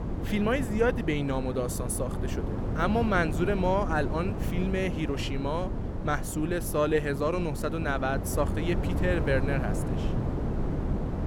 فیلم های زیادی به این نام و داستان ساخته شده اما منظور ما الان فیلم هیروشیما محصول سال 1990 ساخته ی پیتر ورنر هستش